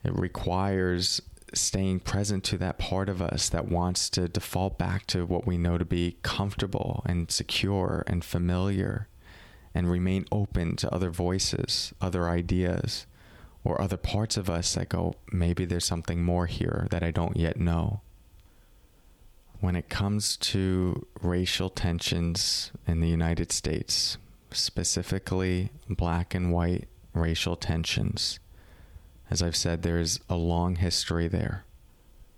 it requires Staying present to that part of us that wants to default back to what we know to be comfortable and secure and familiar and remain open to other voices, other ideas, or other parts of us that go, maybe there's something more here that I don't yet know. When it comes to racial tensions in the United States, specifically black and white racial tensions, as I've said, there is a long history there.